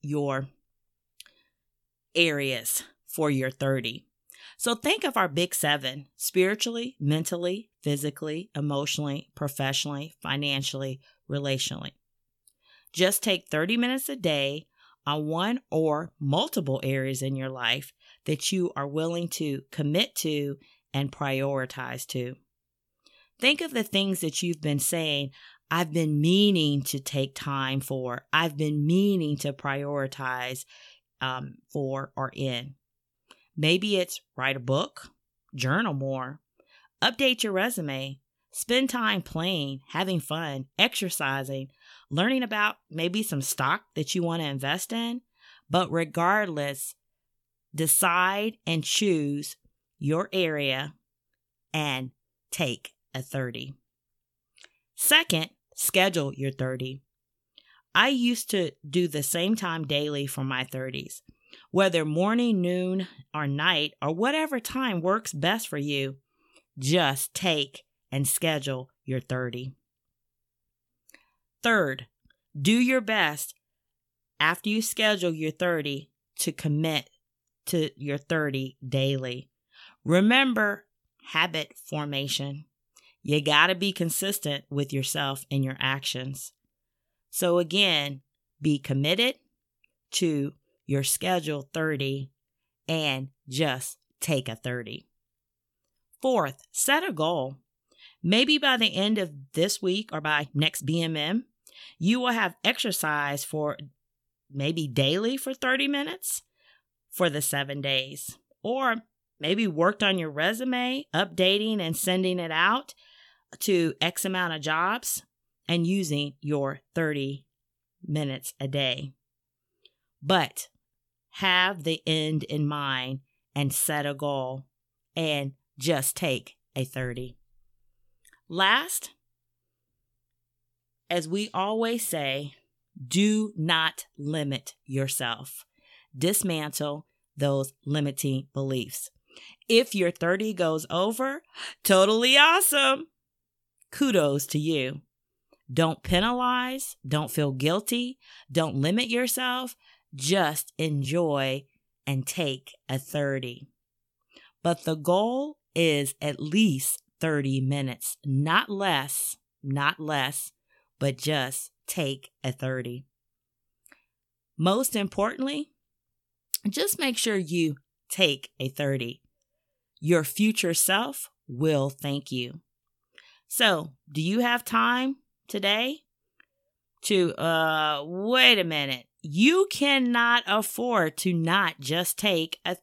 your areas for your 30 so think of our big 7 spiritually mentally physically emotionally professionally financially relationally just take 30 minutes a day on one or multiple areas in your life that you are willing to commit to and prioritize to think of the things that you've been saying I've been meaning to take time for, I've been meaning to prioritize um, for or in. Maybe it's write a book, journal more, update your resume, spend time playing, having fun, exercising, learning about maybe some stock that you want to invest in. But regardless, decide and choose your area and take a 30. Second, schedule your 30. I used to do the same time daily for my 30s. Whether morning, noon, or night, or whatever time works best for you, just take and schedule your 30. Third, do your best after you schedule your 30 to commit to your 30 daily. Remember habit formation. You gotta be consistent with yourself and your actions. So again, be committed to your schedule thirty, and just take a thirty. Fourth, set a goal. Maybe by the end of this week or by next BMM, you will have exercise for maybe daily for thirty minutes for the seven days, or Maybe worked on your resume, updating and sending it out to X amount of jobs and using your 30 minutes a day. But have the end in mind and set a goal and just take a 30. Last, as we always say, do not limit yourself, dismantle those limiting beliefs. If your 30 goes over, totally awesome. Kudos to you. Don't penalize. Don't feel guilty. Don't limit yourself. Just enjoy and take a 30. But the goal is at least 30 minutes, not less, not less, but just take a 30. Most importantly, just make sure you take a 30. Your future self will thank you, so do you have time today to uh wait a minute, you cannot afford to not just take a